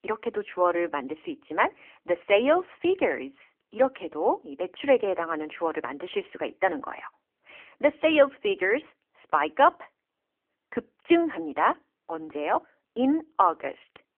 이렇게도 주어를 만들 수 있지만 the sales figures 이렇게도 이 매출액에 해당하는 주어를 만드실 수가 있다는 거예요 the sales figures (spike up) 급증합니다. 언제요? In August.